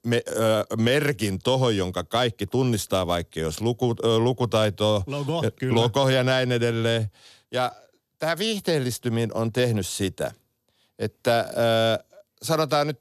ö, merkin tohon, jonka kaikki tunnistaa, vaikka jos luku, ö, lukutaito, logo, logo ja näin edelleen. Ja tämä viihteellistymin on tehnyt sitä. Että äh, sanotaan nyt